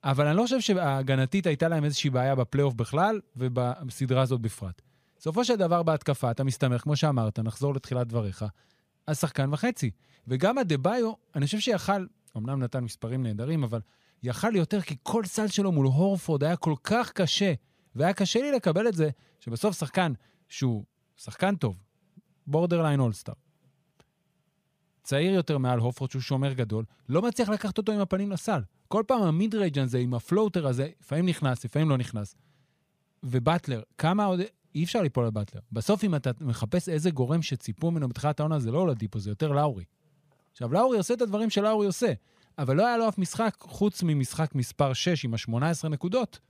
אבל אני לא חושב שההגנתית הייתה להם איזושהי בעיה בפלייאוף בכלל, ובסדרה הזאת בפרט. בסופו של דבר בהתקפה, אתה מסתמך, כמו שאמרת, נחזור לתחילת דבריך, אז שחקן וחצי. וגם הדה-ביו, אני חושב שיכל, אמנם נתן מספרים נהדרים, אבל יכל יותר, כי כל סל שלו מ והיה קשה לי לקבל את זה, שבסוף שחקן שהוא שחקן טוב, בורדרליין אולסטאר, צעיר יותר מעל הופרוד שהוא שומר גדול, לא מצליח לקחת אותו עם הפנים לסל. כל פעם המיד המידרייג' הזה עם הפלוטר הזה, לפעמים נכנס, לפעמים לא נכנס, ובטלר, כמה עוד... אי אפשר ליפול על בטלר. בסוף אם אתה מחפש איזה גורם שציפו ממנו בתחילת העונה, זה לא עולה דיפו, זה יותר לאורי. עכשיו לאורי עושה את הדברים שלאורי עושה, אבל לא היה לו אף משחק חוץ ממשחק מספר 6 עם ה-18 נקודות.